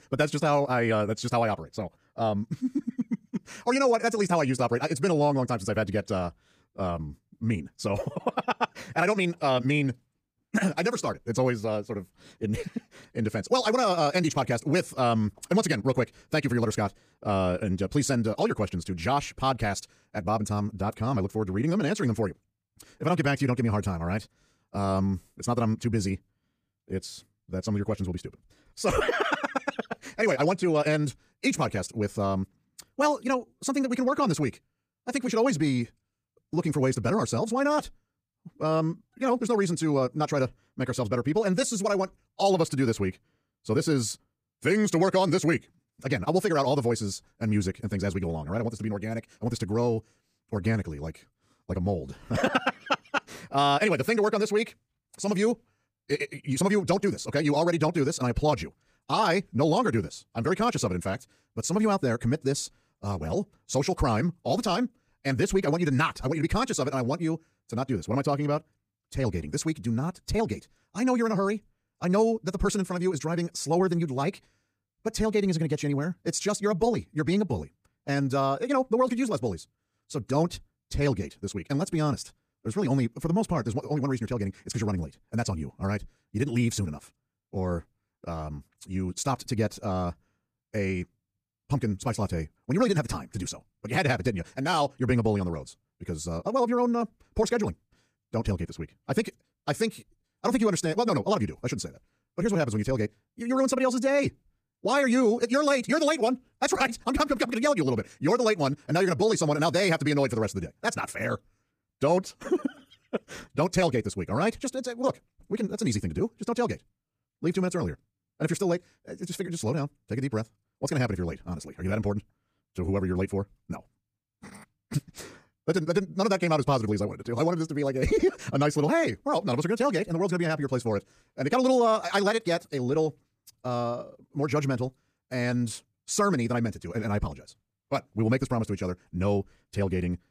but that's just how I uh, that's just how I operate. So um Or you know what, that's at least how I used to operate. I, it's been a long long time since I've had to get uh um mean. So And I don't mean uh mean I never started. It's always uh sort of in In defense. Well, I want to uh, end each podcast with, um, and once again, real quick, thank you for your letter, Scott. Uh, and uh, please send uh, all your questions to joshpodcast at bobandtom.com. I look forward to reading them and answering them for you. If I don't get back to you, don't give me a hard time, all right? Um, it's not that I'm too busy, it's that some of your questions will be stupid. So. Anyway, I want to uh, end each podcast with, um, well, you know, something that we can work on this week. I think we should always be looking for ways to better ourselves. Why not? Um, you know, there's no reason to uh, not try to make ourselves better people. And this is what I want all of us to do this week. So, this is things to work on this week. Again, I will figure out all the voices and music and things as we go along. All right, I want this to be an organic. I want this to grow organically, like, like a mold. uh, anyway, the thing to work on this week. Some of you, it, it, you, some of you don't do this. Okay, you already don't do this, and I applaud you. I no longer do this. I'm very conscious of it, in fact. But some of you out there commit this. Uh, well, social crime all the time. And this week, I want you to not. I want you to be conscious of it. And I want you to not do this. What am I talking about? Tailgating. This week, do not tailgate. I know you're in a hurry. I know that the person in front of you is driving slower than you'd like. But tailgating isn't going to get you anywhere. It's just you're a bully. You're being a bully. And, uh, you know, the world could use less bullies. So, don't tailgate this week. And let's be honest. There's really only, for the most part, there's only one reason you're tailgating. It's because you're running late. And that's on you. All right. You didn't leave soon enough. Or um, you stopped to get uh, a pumpkin spice latte when you really didn't have the time to do so. But you had to have it, didn't you? And now you're being a bully on the roads because, uh, well, of your own. Uh, Poor scheduling. Don't tailgate this week. I think, I think, I don't think you understand. Well, no, no, a lot of you do. I shouldn't say that. But here's what happens when you tailgate you, you ruin somebody else's day. Why are you, you're late. You're the late one. That's right. I'm, I'm, I'm, I'm going to yell at you a little bit. You're the late one, and now you're going to bully someone, and now they have to be annoyed for the rest of the day. That's not fair. Don't. Don't tailgate this week, all right? Just it's, it, look. We can. That's an easy thing to do. Just don't tailgate. Leave two minutes earlier, and if you're still late, just figure. Just slow down. Take a deep breath. What's going to happen if you're late? Honestly, are you that important to whoever you're late for? No. That didn't. That didn't. None of that came out as positively as I wanted it to. I wanted this to be like a a nice little hey. Well, none of us are going to tailgate, and the world's going to be a happier place for it. And it got a little. Uh, I, I let it get a little uh, more judgmental and sermony than I meant it to. And, and I apologize. But we will make this promise to each other: no tailgating